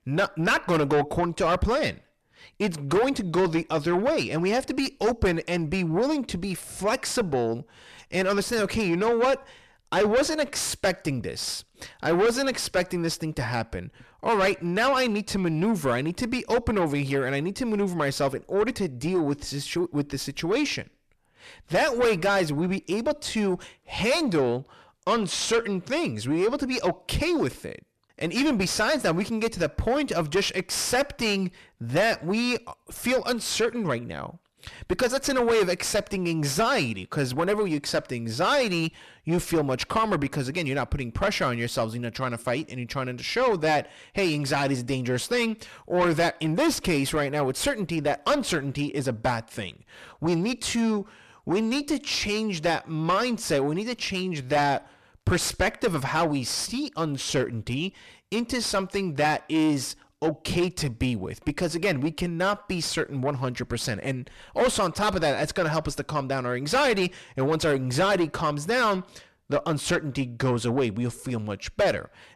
not going to go according to our plan. It's going to go the other way. And we have to be open and be willing to be flexible and understand okay, you know what? I wasn't expecting this. I wasn't expecting this thing to happen. All right, now I need to maneuver. I need to be open over here and I need to maneuver myself in order to deal with the situ- with the situation. That way, guys, we'll be able to handle uncertain things. We'll be able to be okay with it. And even besides that, we can get to the point of just accepting that we feel uncertain right now because that's in a way of accepting anxiety because whenever you accept anxiety you feel much calmer because again you're not putting pressure on yourselves you're not trying to fight and you're trying to show that hey anxiety is a dangerous thing or that in this case right now with certainty that uncertainty is a bad thing we need to we need to change that mindset we need to change that perspective of how we see uncertainty into something that is okay to be with. Because again, we cannot be certain 100%. And also on top of that, that's going to help us to calm down our anxiety. And once our anxiety calms down, the uncertainty goes away, we'll feel much better.